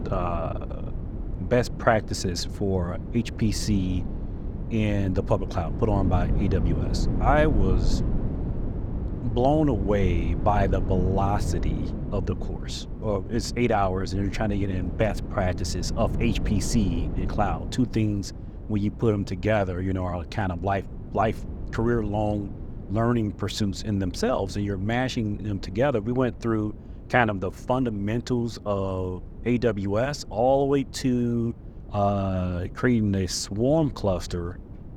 uh, best practices for HPC in the public cloud put on by AWS. I was blown away by the velocity. Of the course, uh, it's eight hours, and you're trying to get in best practices of HPC in cloud. Two things when you put them together, you know, are kind of life, life, career long learning pursuits in themselves. And so you're mashing them together. We went through kind of the fundamentals of AWS all the way to uh, creating a swarm cluster